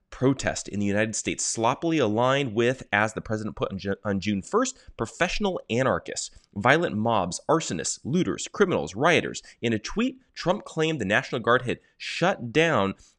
protest in the United States, sloppily aligned with, as the president put on, Ju- on June first, professional anarchists, violent mobs, arsonists, looters, criminals, rioters. In a tweet, Trump claimed the National Guard had shut down